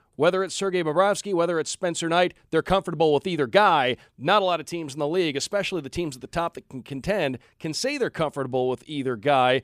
Whether it's Sergei Bobrovsky, whether it's Spencer Knight, they're comfortable with either guy. Not a lot of teams in the league, especially the teams at the top that can contend, can say they're comfortable with either guy.